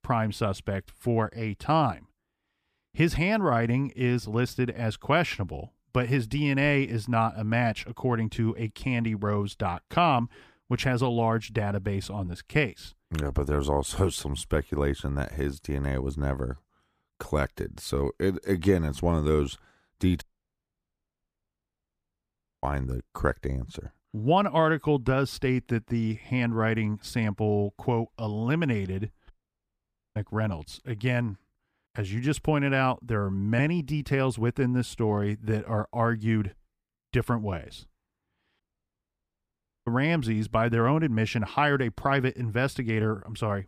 prime suspect for a time. His handwriting is listed as questionable. But his DNA is not a match, according to a candyrose.com, which has a large database on this case. Yeah, but there's also some speculation that his DNA was never collected. So, it, again, it's one of those details find the correct answer. One article does state that the handwriting sample, quote, eliminated McReynolds. Again, as you just pointed out, there are many details within this story that are argued different ways. Ramses, by their own admission, hired a private investigator, I'm sorry,